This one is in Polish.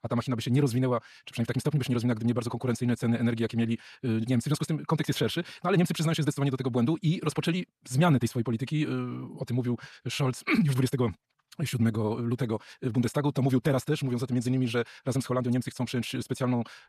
a ta machina by się nie rozwinęła Czy przynajmniej w takim stopniu by się nie rozwinęła Gdyby nie bardzo konkurencyjne ceny energii jakie mieli Niemcy W związku z tym kontekst jest szerszy No ale Niemcy przyznają się zdecydowanie do tego błędu i rozporządzają Poczęli zmianę tej swojej polityki. O tym mówił Scholz już 20. 7 lutego w Bundestagu, to mówił teraz też, mówiąc o tym między innymi, że razem z Holandią Niemcy chcą przyjąć specjalną